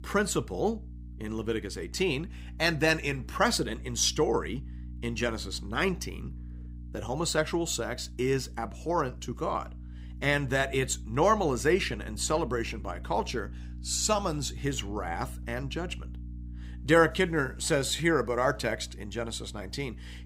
principle in Leviticus eighteen, and then in precedent in story. In Genesis 19, that homosexual sex is abhorrent to God, and that its normalization and celebration by culture summons his wrath and judgment. Derek Kidner says here about our text in Genesis 19,